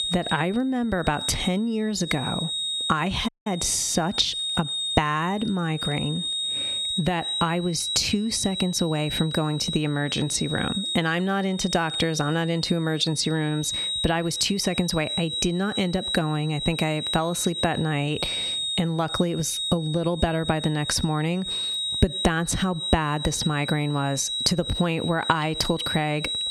that I remember about 10 years ago, I had such a bad migraine that I was two seconds away from going to the emergency room. And I'm not into doctors, I'm not into emergency rooms, but I was two seconds away. I did not end up going. I think I fell asleep that night, and luckily it was a little better by the next morning. But that's how bad this migraine was to the point where I told Craig,